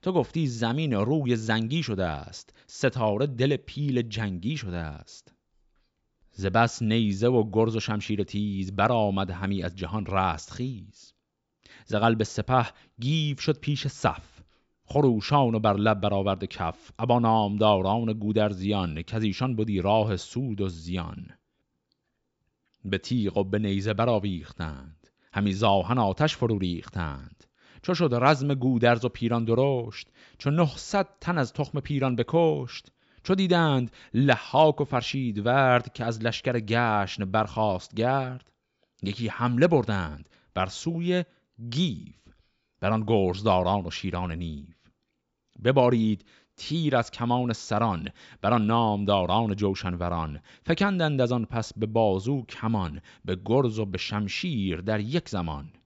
تو گفتی زمین روی زنگی شده است ستاره دل پیل جنگی شده است ز بس نیزه و گرز و شمشیر تیز برآمد همی از جهان راست خیز ز قلب سپه گیف شد پیش صف خروشان و بر لب برآورد کف ابا نامداران گودرزیان که از ایشان بودی راه سود و زیان به تیغ و به نیزه برآویختند همی زاهن آتش فرو ریختند چو شد رزم گودرز و پیران درشت چو نهصد تن از تخم پیران بکشت چو دیدند لحاک و فرشید ورد که از لشکر گشن برخاست گرد یکی حمله بردند بر سوی گیف بران گرزداران و شیران نیف ببارید تیر از کمان سران بران نامداران جوشنوران فکندند از آن پس به بازو کمان به گرز و به شمشیر در یک زمان